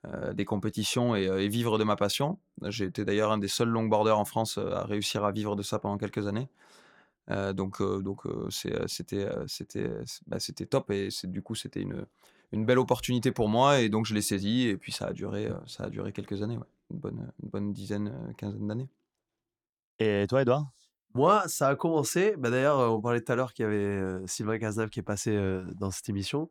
des compétitions et vivre de ma passion. J'ai été d'ailleurs un des seuls longboarders en France à réussir à vivre de ça pendant quelques années. Donc, c'était top et c'est, du coup, c'était une, une belle opportunité pour moi. Et donc, je l'ai saisi. Et puis, ça a duré, euh, ça a duré quelques années, ouais. une, bonne, une bonne dizaine, euh, quinzaine d'années. Et toi, Edouard Moi, ça a commencé. Bah, d'ailleurs, on parlait tout à l'heure qu'il y avait euh, Sylvain Casdal qui est passé euh, dans cette émission.